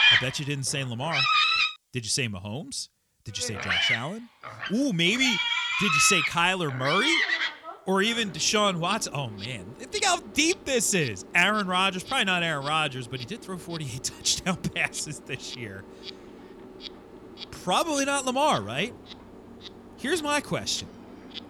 I bet you didn't say Lamar. Did you say Mahomes? Did you say Josh Allen? Ooh, maybe did you say Kyler Murray? Or even Deshaun Watson. Oh man, think how deep this is. Aaron Rodgers, probably not Aaron Rodgers, but he did throw forty-eight touchdown passes this year. Probably not Lamar. Right? Here's my question: